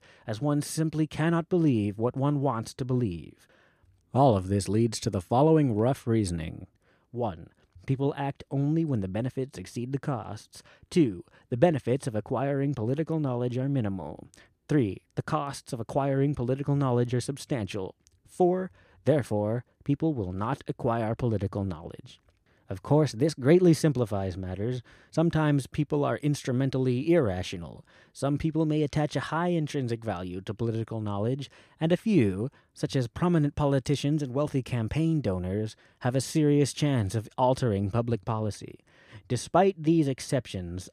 as one simply cannot believe what one wants to believe. All of this leads to the following rough reasoning. 1. People act only when the benefits exceed the costs. 2. The benefits of acquiring political knowledge are minimal. 3. The costs of acquiring political knowledge are substantial. 4. Therefore, people will not acquire political knowledge. Of course, this greatly simplifies matters. Sometimes people are instrumentally irrational. Some people may attach a high intrinsic value to political knowledge, and a few, such as prominent politicians and wealthy campaign donors, have a serious chance of altering public policy. Despite these exceptions,